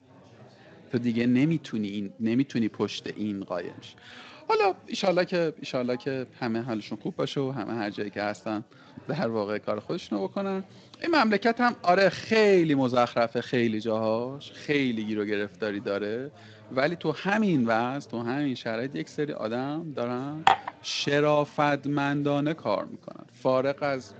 تو دیگه نمیتونی این نمیتونی پشت این قایم حالا ایشالله که ایشالله که همه حالشون خوب باشه و همه هر جایی که هستن در واقع کار خودشون رو بکنن این مملکت هم آره خیلی مزخرفه خیلی جاهاش خیلی گیر و گرفتاری داره ولی تو همین وضع تو همین شرایط یک سری آدم دارن شرافتمندانه کار میکنن فارق از